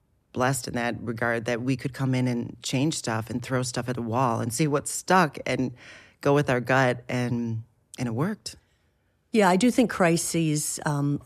blessed in that regard that we could come in and change stuff and throw stuff at the wall and see what stuck and go with our gut and and it worked. Yeah, I do think crises um,